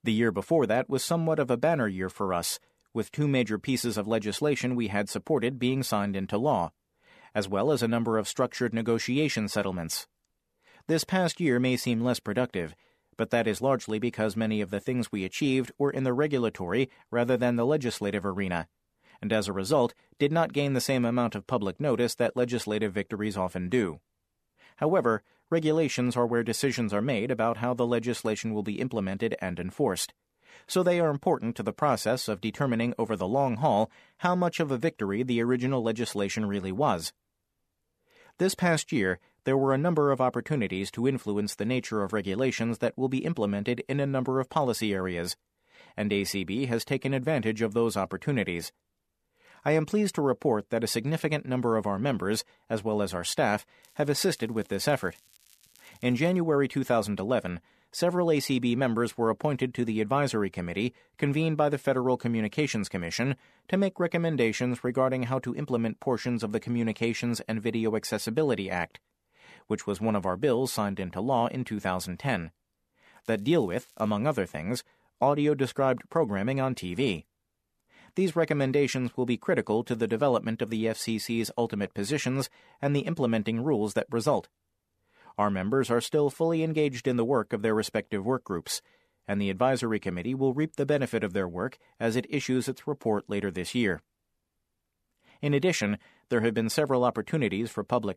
The year before that was somewhat of a banner year for us, with two major pieces of legislation we had supported being signed into law, as well as a number of structured negotiation settlements. This past year may seem less productive, but that is largely because many of the things we achieved were in the regulatory rather than the legislative arena. And as a result, did not gain the same amount of public notice that legislative victories often do. However, regulations are where decisions are made about how the legislation will be implemented and enforced, so they are important to the process of determining over the long haul how much of a victory the original legislation really was. This past year, there were a number of opportunities to influence the nature of regulations that will be implemented in a number of policy areas, and ACB has taken advantage of those opportunities. I am pleased to report that a significant number of our members, as well as our staff, have assisted with this effort. In January 2011, several ACB members were appointed to the Advisory Committee convened by the Federal Communications Commission to make recommendations regarding how to implement portions of the Communications and Video Accessibility Act, which was one of our bills signed into law in 2010, that deal with, among other things, audio described programming on TV. These recommendations will be critical to the development of the FCC's ultimate positions and the implementing rules that result. Our members are still fully engaged in the work of their respective work groups, and the advisory committee will reap the benefit of their work as it issues its report later this year. In addition, there have been several opportunities for